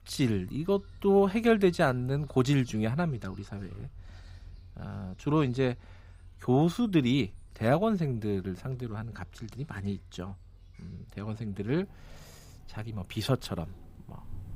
이것도 해결되지 않는 고질 중에 하나입니다. 우리 사회에. 아, 주로 이제 교수들이 대학원생들을 상대로 하는 갑질들이 많이 있죠. 음, 대학원생들을 자기 뭐 비서처럼